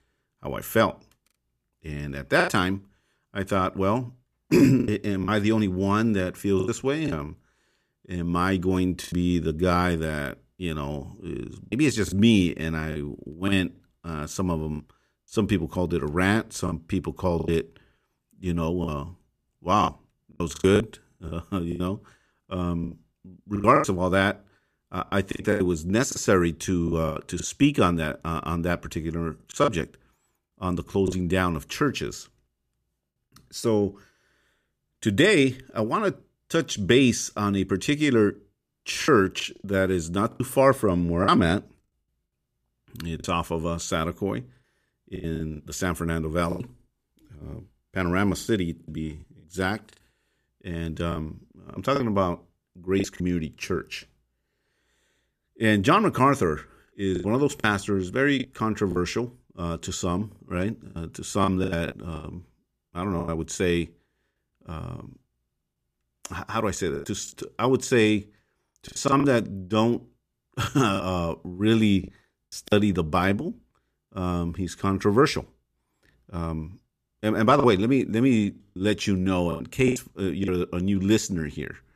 how I felt, and at that time, I thought, "Well, am I the only one that feels this way? Am um, am I going to be the guy that you know? Is, maybe it's just me." And I went. Uh, some of them, some people called it a rant. Some people called it you know, uh, wow, that was good. Uh, you know, um, regardless of all that, uh, I think that it was necessary to uh, to speak on that uh, on that particular subject, on the closing down of churches. So, today I want to touch base on a particular church that is not too far from where I'm at. It's off of a uh, Santa in the San Fernando Valley. Uh, Panorama City, to be exact. And um, I'm talking about Grace Community Church. And John MacArthur is one of those pastors, very controversial uh, to some, right? Uh, to some that, um, I don't know, I would say, um, how do I say that? Just, I would say to some that don't uh, really study the Bible, um, he's controversial. Um, and, and by the way, let me let me let you know. In case you're a new listener here,